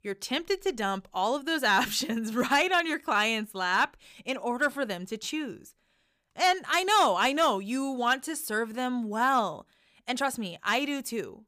you're tempted to dump all of those options right on your client's lap in order for them to choose. And I know, I know, you want to serve them well. And trust me, I do too.